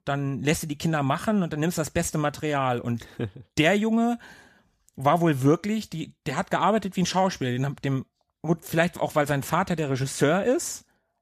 dann lässt du die Kinder machen und dann nimmst du das beste Material. Und der Junge war wohl wirklich, die, der hat gearbeitet wie ein Schauspieler. Den hat dem vielleicht auch, weil sein Vater der Regisseur ist